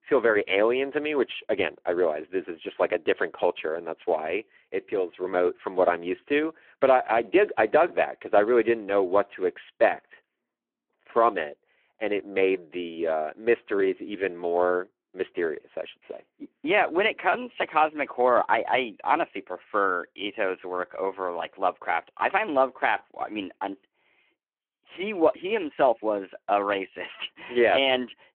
feel very alien to me. Which again, I realize this is just like a different culture, and that's why it feels remote from what I'm used to. But I I dig I dug that because I really didn't know what to expect from it, and it made the uh, mysteries even more mysterious. I should say, yeah. When it comes to cosmic horror, I I honestly prefer Itō's work over like Lovecraft. I find Lovecraft, I mean, I'm, un- he wa- he himself was a racist, yes. And